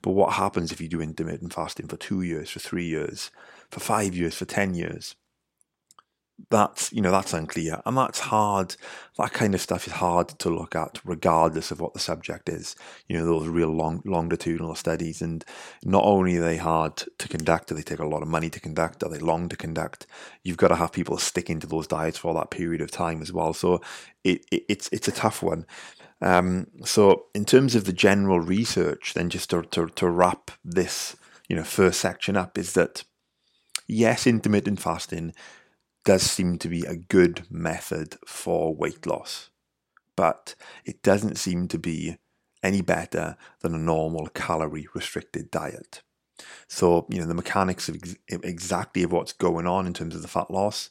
but what happens if you do intermittent fasting for two years, for three years, for five years, for ten years? that's you know that's unclear and that's hard that kind of stuff is hard to look at regardless of what the subject is you know those real long longitudinal studies and not only are they hard to conduct do they take a lot of money to conduct are they long to conduct you've got to have people sticking to those diets for all that period of time as well so it, it it's it's a tough one um so in terms of the general research then just to, to, to wrap this you know first section up is that yes intermittent fasting does seem to be a good method for weight loss, but it doesn't seem to be any better than a normal calorie restricted diet. So, you know, the mechanics of ex- exactly of what's going on in terms of the fat loss